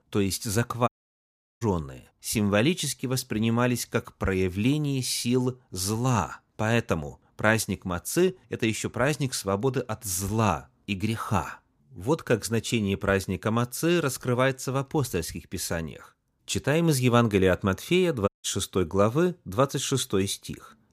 то есть закваска, броженые, символически воспринимались как проявление сил зла. Поэтому праздник мацы – это еще праздник свободы от зла и греха. Вот как значение праздника Мацы раскрывается в апостольских писаниях. Читаем из Евангелия от Матфея, 26 главы, 26 стих.